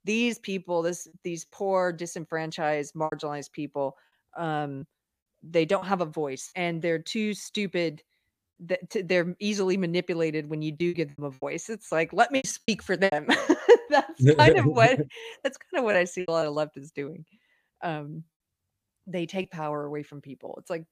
these people this these poor disenfranchised marginalized people um they don't have a voice and they're too stupid that to, they're easily manipulated when you do give them a voice it's like let me speak for them that's kind of what that's kind of what i see a lot of leftists doing um they take power away from people. It's like,